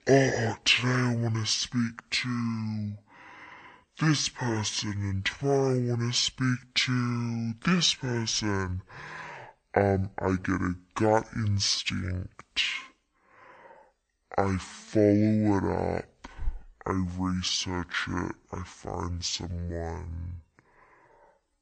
oh today i want to speak to this person and tomorrow i want to speak to this person um i get a gut instinct i follow it up i research it i find someone